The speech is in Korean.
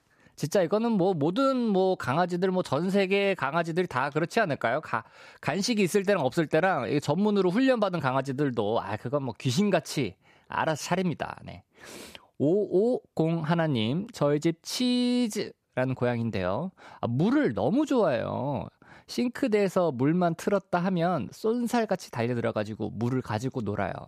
진짜 이거는 뭐 모든 뭐 강아지들 뭐전 세계 강아지들 다 그렇지 않을까요? 가, 간식이 있을 때랑 없을 때랑 전문으로 훈련받은 강아지들도 아 그건 뭐 귀신같이 알아차립니다. 서 네. 오오공 하나님 저희 집 치즈라는 고양인데요 이 아, 물을 너무 좋아요 해 싱크대에서 물만 틀었다 하면 쏜살같이 달려들어가지고 물을 가지고 놀아요.